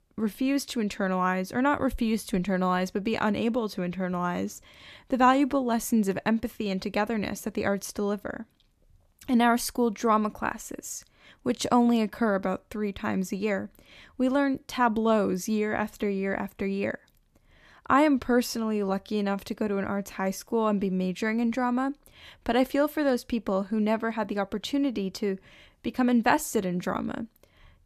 refuse to internalize, or not refuse to internalize, but be unable to internalize, the valuable lessons of empathy and togetherness that the arts deliver. In our school drama classes, which only occur about three times a year, we learn tableaus year after year after year. I am personally lucky enough to go to an arts high school and be majoring in drama, but I feel for those people who never had the opportunity to become invested in drama.